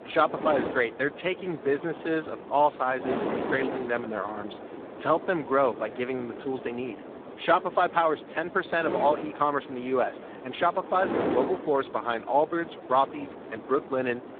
Shopify is great, they're taking businesses of all sizes, cradling them in their arms to help them grow by giving them the tools they need. Shopify powers 10% of all e-commerce in the US, and Shopify's the global force behind Allbirds, Rothys, and Brooklinen